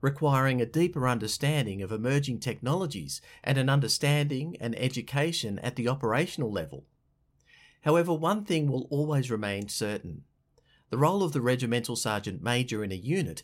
requiring a deeper understanding of emerging technologies and an understanding and education at the operational level. However, one thing will always remain certain the role of the regimental sergeant major in a unit